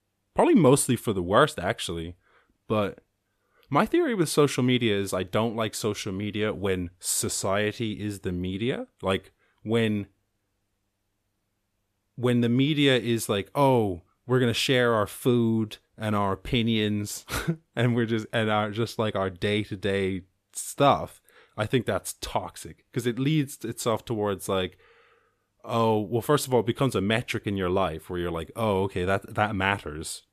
probably mostly for the worst actually but my theory with social media is i don't like social media when society is the media like when when the media is like oh we're going to share our food and our opinions and we're just and our just like our day-to-day stuff i think that's toxic because it leads to itself towards like oh well first of all it becomes a metric in your life where you're like oh okay that that matters